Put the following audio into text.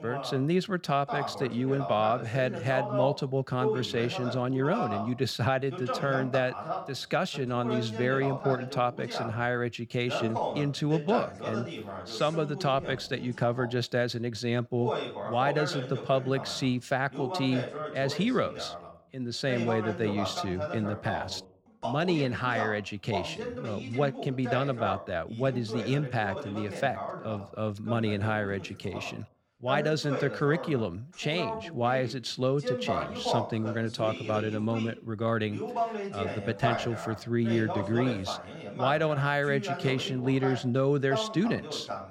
and these were topics that you and Bob had had multiple conversations on your own. And you decided to turn that discussion on these very important topics in higher education into a book. And some of the topics that you cover, just as an example, why doesn't the public see faculty as heroes in the same way that they used to in the past? money in higher education uh, what can be done about that what is the impact and the effect of, of money in higher education why doesn't the curriculum change why is it slow to change something we're going to talk about in a moment regarding uh, the potential for three-year degrees why don't higher education leaders know their students